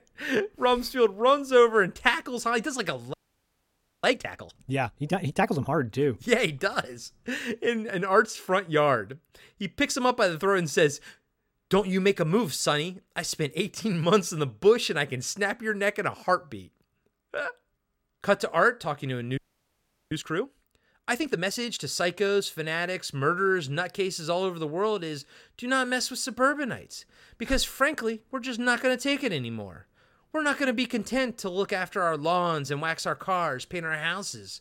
Rumsfeld runs over and tackles Hans. He does like a leg tackle. Yeah, he, ta- he tackles him hard too. Yeah, he does. In an arts front yard, he picks him up by the throat and says, don't you make a move, Sonny. I spent 18 months in the bush and I can snap your neck in a heartbeat. Cut to Art talking to a news crew. I think the message to psychos, fanatics, murderers, nutcases all over the world is do not mess with suburbanites. Because frankly, we're just not going to take it anymore. We're not going to be content to look after our lawns and wax our cars, paint our houses.